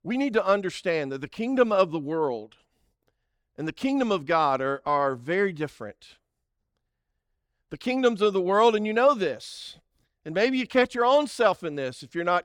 We need to understand that the kingdom of the world and the kingdom of God are, are very different. The kingdoms of the world, and you know this, and maybe you catch your own self in this if you're not